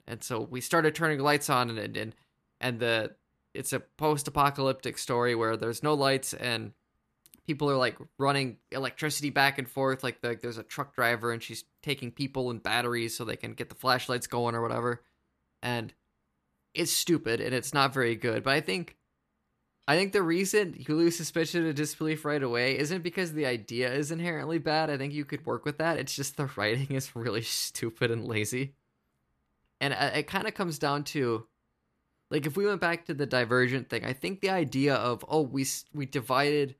and so we started turning lights on and and, and the it's a post-apocalyptic story where there's no lights and People are like running electricity back and forth like there's a truck driver and she's taking people and batteries so they can get the flashlights going or whatever. And it's stupid and it's not very good. But I think I think the reason you lose suspicion of disbelief right away isn't because the idea is inherently bad. I think you could work with that. It's just the writing is really stupid and lazy. And it kind of comes down to like if we went back to the divergent thing, I think the idea of, oh, we we divided